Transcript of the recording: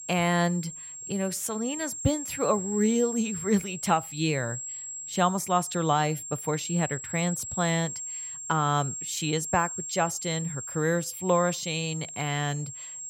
And, you know, Selena's been through a really, really tough year. She almost lost her life before she had her transplant. Um, she is back with Justin, her career is flourishing, and,